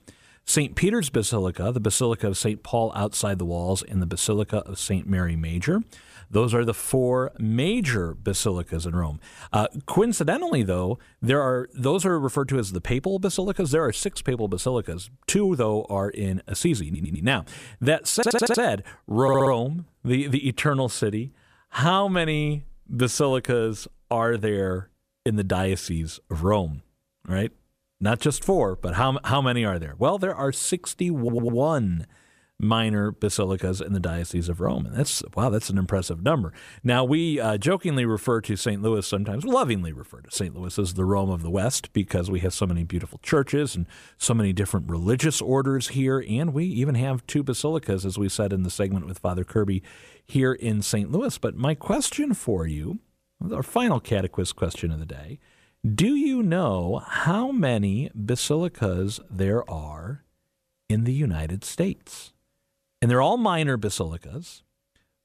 St. Peter's Basilica, the Basilica of St. Paul outside the walls, and the Basilica of St. Mary Major. Those are the four major basilicas in Rome. Uh, coincidentally, though, there are, those are referred to as the papal basilicas. There are six papal basilicas. Two, though, are in Assisi. Now, that said, Rome, the, the eternal city, how many basilicas are there in the Diocese of Rome? Right? Not just four, but how, how many are there? Well, there are 61 minor basilicas in the Diocese of Rome. And that's, wow, that's an impressive number. Now, we uh, jokingly refer to St. Louis sometimes, lovingly refer to St. Louis as the Rome of the West because we have so many beautiful churches and so many different religious orders here. And we even have two basilicas, as we said in the segment with Father Kirby here in St. Louis. But my question for you, our final catechist question of the day, do you know how many basilicas there are in the united states? and they're all minor basilicas.